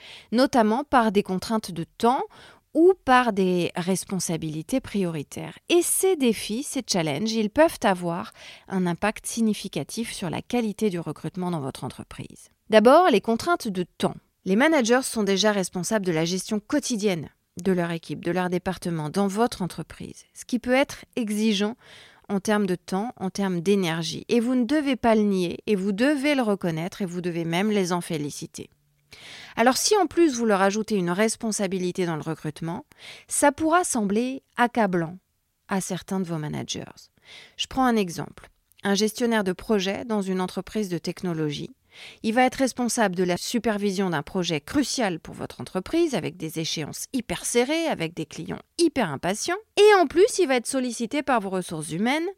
notamment par des contraintes de temps ou par des responsabilités prioritaires. Et ces défis, ces challenges, ils peuvent avoir un impact significatif sur la qualité du recrutement dans votre entreprise. D'abord, les contraintes de temps. Les managers sont déjà responsables de la gestion quotidienne de leur équipe, de leur département, dans votre entreprise, ce qui peut être exigeant en termes de temps, en termes d'énergie. Et vous ne devez pas le nier, et vous devez le reconnaître, et vous devez même les en féliciter. Alors si en plus vous leur ajoutez une responsabilité dans le recrutement, ça pourra sembler accablant à certains de vos managers. Je prends un exemple. Un gestionnaire de projet dans une entreprise de technologie. Il va être responsable de la supervision d'un projet crucial pour votre entreprise, avec des échéances hyper serrées, avec des clients hyper impatients. Et en plus, il va être sollicité par vos ressources humaines,